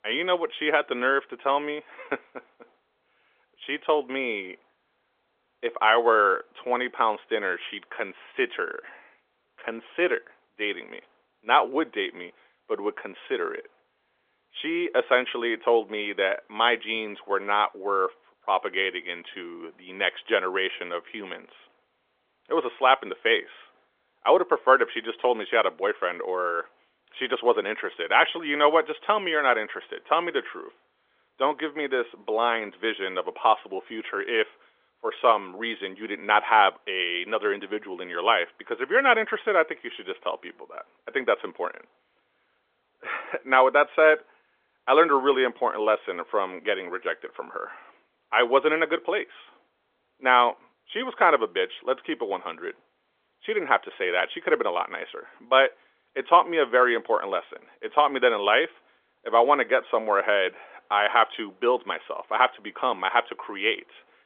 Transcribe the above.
And you know what she had the nerve to tell me? she told me if I were 20 pounds thinner, she'd consider, consider dating me. Not would date me, but would consider it. She essentially told me that my jeans were not worth. Propagating into the next generation of humans. It was a slap in the face. I would have preferred if she just told me she had a boyfriend or she just wasn't interested. Actually, you know what? Just tell me you're not interested. Tell me the truth. Don't give me this blind vision of a possible future if for some reason you did not have a- another individual in your life. Because if you're not interested, I think you should just tell people that. I think that's important. now, with that said, I learned a really important lesson from getting rejected from her. I wasn't in a good place. Now, she was kind of a bitch. Let's keep it 100. She didn't have to say that. She could have been a lot nicer, but it taught me a very important lesson. It taught me that in life, if I want to get somewhere ahead, I have to build myself, I have to become, I have to create,